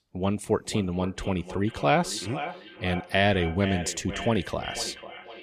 to 123 class mm-hmm. and add a women's 220 class,